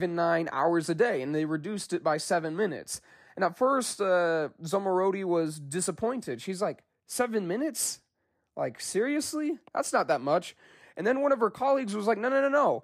nine hours a day and they reduced it by seven minutes and at first uh, zomorodi was disappointed she's like seven minutes like seriously that's not that much and then one of her colleagues was like, no, no, no, no.